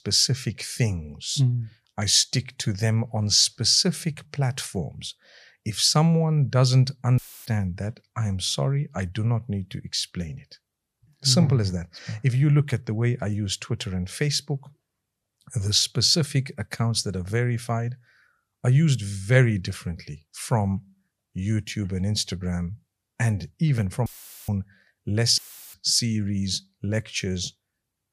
things mm-hmm. i stick to them on specific platforms if someone doesn't understand that i'm sorry i do not need to explain it simple mm-hmm. as that right. if you look at the way i use twitter and facebook the specific accounts that are verified are used very differently from youtube and instagram and even from own lessons, series, lectures,